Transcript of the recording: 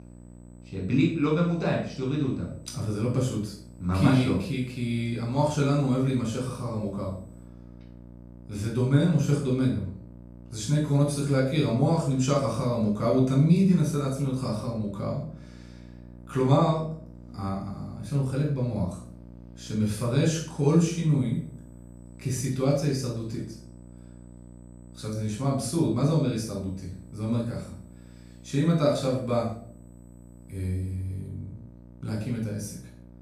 שבלי, לא במודע, הם פשוט יורידו אותם. אבל זה לא פשוט. ממש כי, לא. כי, כי המוח שלנו אוהב להימשך אחר המוכר. ודומה, מושך דומה גם. זה שני עקרונות שצריך להכיר. המוח נמשך אחר המוכר, הוא תמיד ינסה לעצמי אותך אחר המוכר. כלומר, ה- ה- ה- יש לנו חלק במוח. שמפרש כל שינוי כסיטואציה הישרדותית. עכשיו, זה נשמע אבסורד, מה זה אומר הישרדותי? זה אומר ככה, שאם אתה עכשיו בא אה, להקים את העסק,